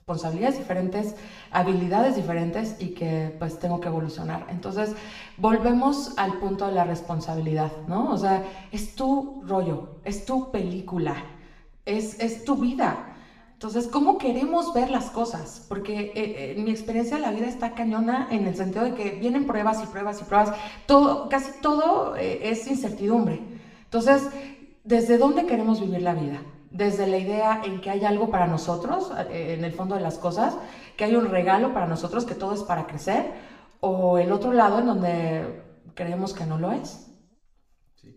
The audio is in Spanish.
diferentes, habilidades diferentes y que pues tengo que evolucionar. Entonces, volvemos al punto de la responsabilidad, ¿no? O sea, es tu rollo, es tu película, es, es tu vida. Entonces, ¿cómo queremos ver las cosas? Porque eh, en mi experiencia de la vida está cañona en el sentido de que vienen pruebas y pruebas y pruebas. Todo, Casi todo eh, es incertidumbre. Entonces, ¿desde dónde queremos vivir la vida? Desde la idea en que hay algo para nosotros, en el fondo de las cosas, que hay un regalo para nosotros, que todo es para crecer, o el otro lado en donde creemos que no lo es. Sí,